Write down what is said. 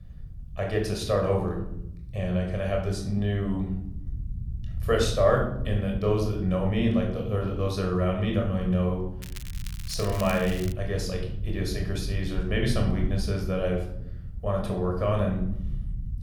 I get to start over, and I kind of have this new, fresh start. In that, those that know me, and like the, or the, those that are around me, don't really know some of my, I guess, like idiosyncrasies or maybe some weaknesses that I've wanted to work on. And